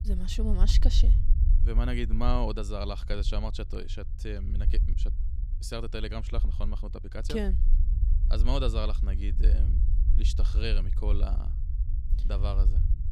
משהו ממש קשה. ומה נגיד, מה עוד עזר לך כזה, שאמרת שאת מנק... שאת סיירת את האלגרם שלך, נכון, מאחרות אפליקציה? כן. אז מה עוד עזר לך, נגיד, להשתחרר מכל הדבר הזה?